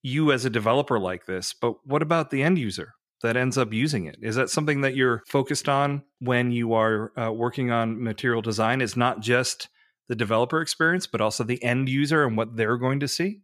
You as a developer like this, but what about the end user that ends up using it? Is that something that you're focused on when you are uh, working on material design? Is not just the developer experience, but also the end user and what they're going to see.